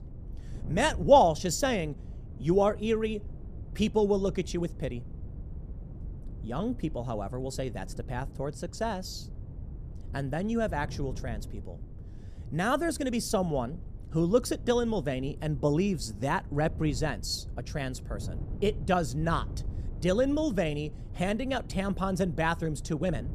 Matt Walsh is saying, You are eerie, people will look at you with pity. Young people, however, will say that's the path towards success. And then you have actual trans people. Now there's gonna be someone who looks at Dylan Mulvaney and believes that represents a trans person. It does not. Dylan Mulvaney, handing out tampons and bathrooms to women